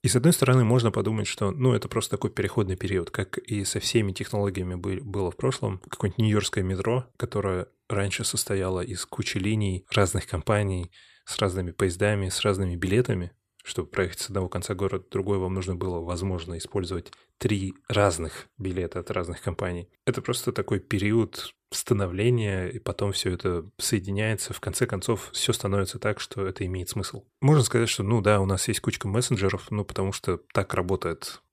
И с одной стороны, можно подумать, что, ну, это просто такой переходный период, как и со всеми технологиями было в прошлом. Какое-нибудь Нью-Йоркское метро, которое раньше состояло из кучи линий разных компаний, с разными поездами, с разными билетами, чтобы проехать с одного конца города в другой, вам нужно было, возможно, использовать три разных билета от разных компаний. Это просто такой период становление, и потом все это соединяется, в конце концов все становится так, что это имеет смысл. Можно сказать, что, ну да, у нас есть кучка мессенджеров, ну потому что так работает